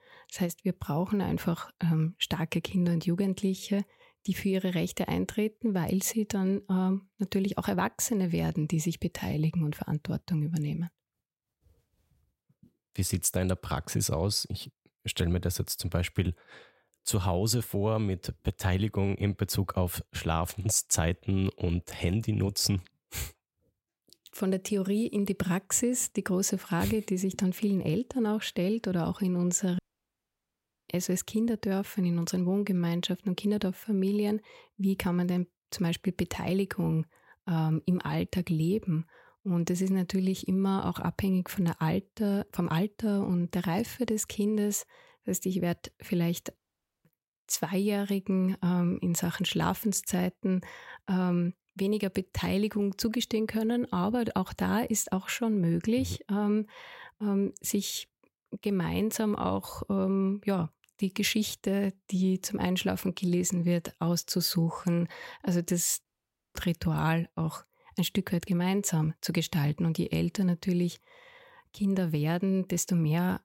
Das heißt, wir brauchen einfach starke Kinder und Jugendliche, die für ihre Rechte eintreten, weil sie dann natürlich auch Erwachsene werden, die sich beteiligen und Verantwortung übernehmen. Wie sieht es da in der Praxis aus? Ich stelle mir das jetzt zum Beispiel zu Hause vor mit Beteiligung in Bezug auf Schlafenszeiten und Handynutzen. Von der Theorie in die Praxis die große Frage, die sich dann vielen Eltern auch stellt oder auch in unseren SOS-Kinderdörfern, in unseren Wohngemeinschaften und Kinderdorffamilien, wie kann man denn zum Beispiel Beteiligung ähm, im Alltag leben? Und das ist natürlich immer auch abhängig vom Alter und der Reife des Kindes. Das heißt, ich werde vielleicht Zweijährigen ähm, in Sachen Schlafenszeiten. weniger Beteiligung zugestehen können, aber auch da ist auch schon möglich, ähm, ähm, sich gemeinsam auch ähm, ja, die Geschichte, die zum Einschlafen gelesen wird, auszusuchen, also das, Abendritual auch ein Stück weit gemeinsam zu gestalten. Und je älter natürlich Kinder werden, desto mehr